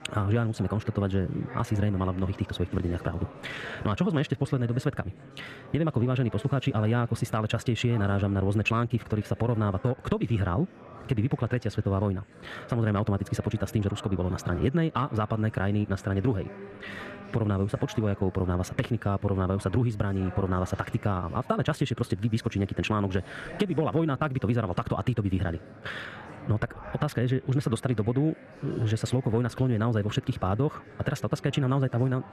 A žiaľ musíme konštatovať, že asi zrejme mala v mnohých týchto svojich tvrdeniach pravdu. No a čoho sme ešte v poslednej dobe svetkami? Neviem ako vyvážení poslucháči, ale ja ako si stále častejšie narážam na rôzne články, v ktorých sa porovnáva to, kto by vyhral, keby vypukla Tretia svetová vojna. Samozrejme, automaticky sa počíta s tým, že Rusko by bolo na strane jednej a západné krajiny na strane druhej porovnávajú sa počty vojakov, porovnáva sa technika, porovnávajú sa druhy zbraní, porovnáva sa taktika a stále častejšie proste vyskočí nejaký ten článok, že keby bola vojna, tak by to vyzeralo takto a títo by vyhrali. No tak otázka je, že už sme sa dostali do bodu, že sa slovko vojna skloňuje naozaj vo všetkých pádoch a teraz tá otázka je, či nám naozaj tá vojna